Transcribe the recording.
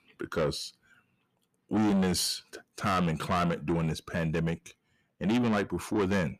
because we in this time and climate during this pandemic and even like before then